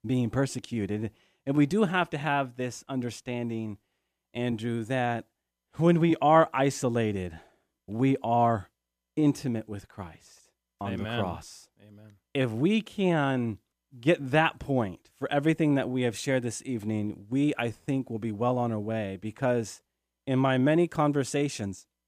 being persecuted. And we do have to have this understanding, Andrew, that when we are isolated, we are intimate with Christ on Amen. the cross. Amen. If we can get that point for everything that we have shared this evening, we, I think, will be well on our way because in my many conversations